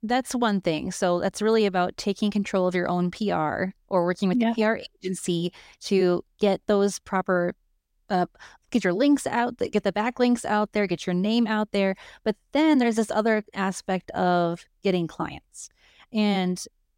that's one thing. So that's really about taking control of your own PR or working with the yeah. PR agency to get those proper uh, get your links out, get the backlinks out there, get your name out there. But then there's this other aspect of getting clients. And